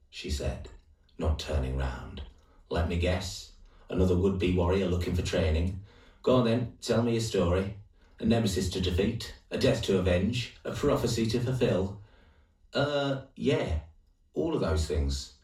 she said, not turning round. Let me guess, another would be warrior looking for training. Go on then, tell me your story. A nemesis to defeat, a death to avenge, a prophecy to fulfil—uh, yeah, all of those things.